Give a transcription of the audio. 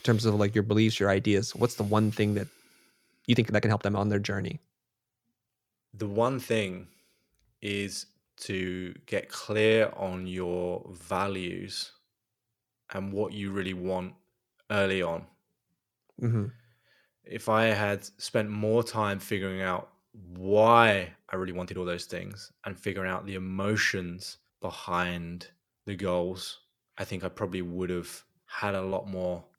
terms of like your beliefs your ideas what's the one thing that you think that can help them on their journey the one thing is to get clear on your values and what you really want early on mm-hmm. if i had spent more time figuring out why I really wanted all those things and figuring out the emotions behind the goals, I think I probably would have had a lot more